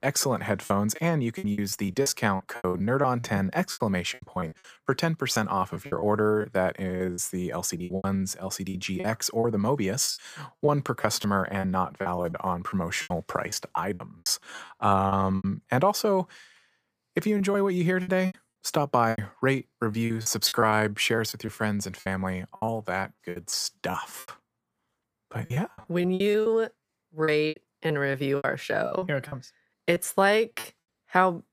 excellent headphones, and you can use the discount code nerdon10! exclamation point for ten percent off of your order. That is the LCD ones, LCD GX, or the Mobius. One per customer, and not valid on promotional priced items. Um, and also, if you enjoy what you hear today. Stop by, rate, review, subscribe, share us with your friends and family, all that good stuff. But yeah. When you rate and review our show, here it comes. It's like how,